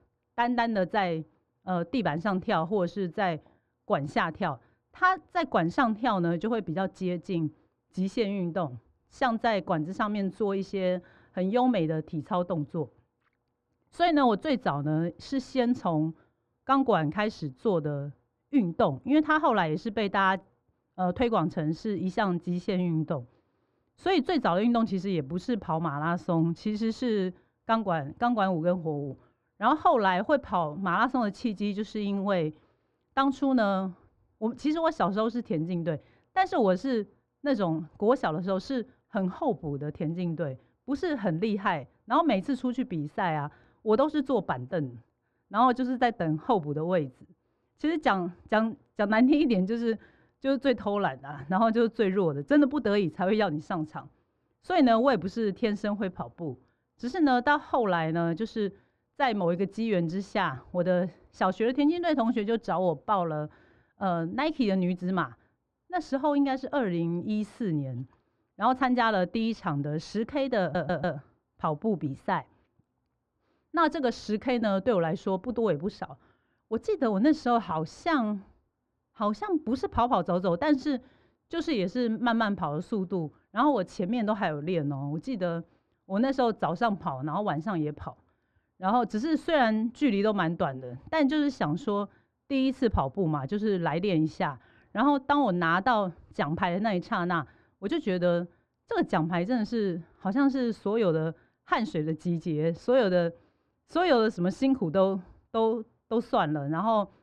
单单的在呃地板上跳，或者是在管下跳，它在管上跳呢，就会比较接近极限运动，像在管子上面做一些很优美的体操动作。所以呢，我最早呢是先从钢管开始做的运动，因为它后来也是被大家。呃，推广成是一项极限运动，所以最早的运动其实也不是跑马拉松，其实是钢管钢管舞跟火舞。然后后来会跑马拉松的契机，就是因为当初呢，我其实我小时候是田径队，但是我是那种国小的时候是很候补的田径队，不是很厉害。然后每次出去比赛啊，我都是坐板凳，然后就是在等候补的位置。其实讲讲讲难听一点，就是。就是最偷懒的，然后就是最弱的，真的不得已才会要你上场。所以呢，我也不是天生会跑步，只是呢，到后来呢，就是在某一个机缘之下，我的小学的田径队同学就找我报了呃 Nike 的女子马，那时候应该是二零一四年，然后参加了第一场的十 K 的跑步比赛。那这个十 K 呢，对我来说不多也不少，我记得我那时候好像。好像不是跑跑走走，但是就是也是慢慢跑的速度。然后我前面都还有练哦，我记得我那时候早上跑，然后晚上也跑。然后只是虽然距离都蛮短的，但就是想说第一次跑步嘛，就是来练一下。然后当我拿到奖牌的那一刹那，我就觉得这个奖牌真的是好像是所有的汗水的集结，所有的所有的什么辛苦都都。都算了，然后